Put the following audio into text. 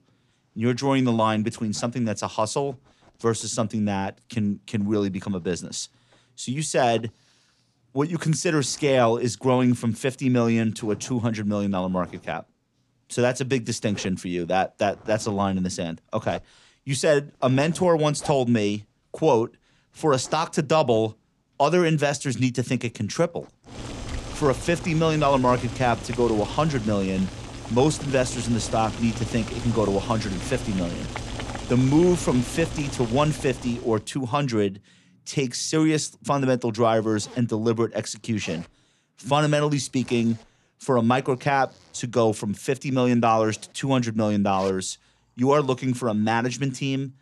you're drawing the line between something that's a hustle versus something that can can really become a business. So you said what you consider scale is growing from 50 million to a $200 million market cap. So that's a big distinction for you. That that that's a line in the sand. Okay. You said a mentor once told me, "quote, for a stock to double, other investors need to think it can triple." For a $50 million market cap to go to 100 million, most investors in the stock need to think it can go to 150 million. The move from 50 to 150 or 200 takes serious fundamental drivers and deliberate execution. Fundamentally speaking, for a microcap to go from $50 million to $200 million, you are looking for a management team